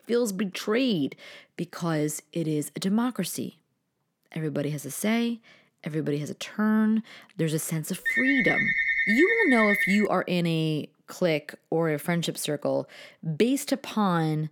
feels betrayed because it is a democracy everybody has a say everybody has a turn there's a sense of freedom you will know if you are in a clique or a friendship circle based upon